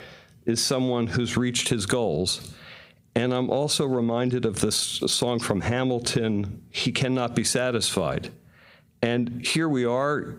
is someone who's reached his goals and i'm also reminded of this song from hamilton he cannot be satisfied and here we are